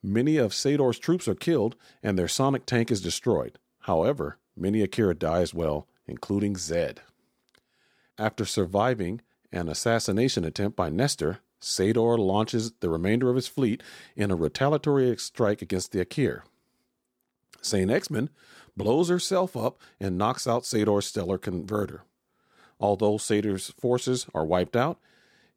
Many of Sador's troops are killed and their sonic tank is destroyed. However, many Akira dies well, including Zed. After surviving an assassination attempt by Nestor, Sador launches the remainder of his fleet in a retaliatory strike against the Akira. Saint X-Men blows herself up and knocks out Sador's stellar converter. Although Sador's forces are wiped out,